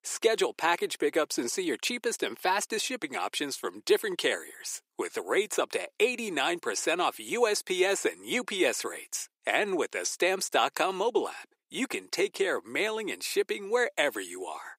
Schedule package pickups and see your cheapest and fastest shipping options from different carriers with rates up to 89% off USPS and UPS rates. And with the stamps.com mobile app, you can take care of mailing and shipping wherever you are.